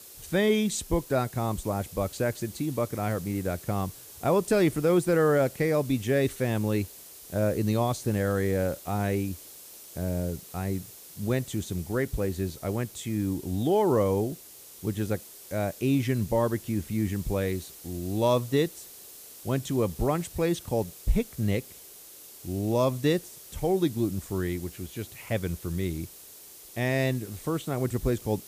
Facebook.com slash Bucksaxton, team buck at iHeartMedia.com. I will tell you, for those that are a KLBJ family, uh, in the Austin area, I, uh, I went to some great places. I went to Loro, which is an uh, Asian barbecue fusion place. Loved it. Went to a brunch place called Picnic. Loved it. Totally gluten free, which was just heaven for me. And the first night I went to a place called